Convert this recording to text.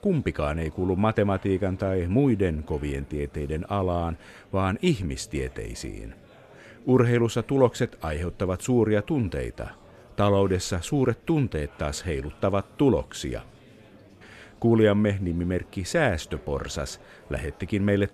kumpikaan ei kuulu matematiikan tai muiden kovien tieteiden alaan, vaan ihmistieteisiin. Urheilussa tulokset aiheuttavat suuria tunteita taloudessa suuret tunteet taas heiluttavat tuloksia. Kuulijamme nimimerkki Säästöporsas lähettikin meille